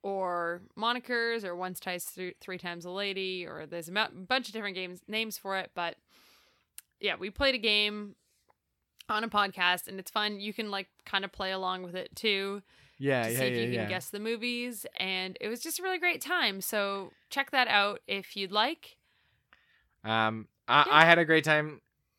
or monikers, or once ties Th- three times a lady, or there's a m- bunch of different games names for it. But yeah, we played a game. On a podcast and it's fun. You can like kind of play along with it too. Yeah. To yeah see if yeah, you can yeah. guess the movies. And it was just a really great time. So check that out if you'd like. Um I-, yeah. I had a great time